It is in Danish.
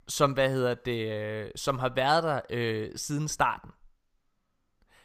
som, hvad hedder det, øh, som har været der øh, siden starten.